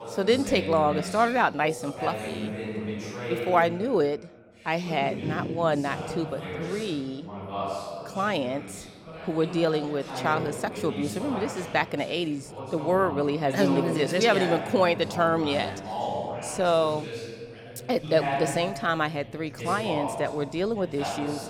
So it didn't take long. It started out nice and fluffy. Before I knew it. I had not one, not two, but three clients who were dealing with childhood sexual abuse. Remember, this is back in the eighties. The word really has it hasn't existed; exist we haven't yet. even coined the term yet. Yeah. So, at, at the same time, I had three clients that were dealing with issues,